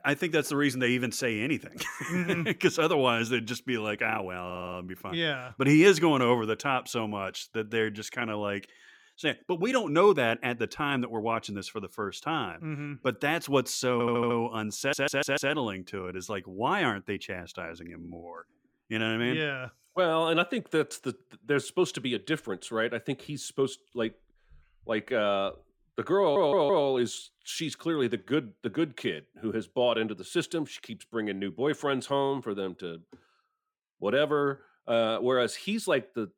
I think that's the reason they even say anything, because mm-hmm. otherwise they'd just be like, "Ah, oh, well, it'd be fine." Yeah, but he is going over the top so much that they're just kind of like. So, but we don't know that at the time that we're watching this for the first time mm-hmm. but that's what's so unsettling to it is like why aren't they chastising him more you know what i mean yeah well and i think that's the there's supposed to be a difference right i think he's supposed like like uh the girl is she's clearly the good the good kid who has bought into the system she keeps bringing new boyfriends home for them to whatever uh whereas he's like the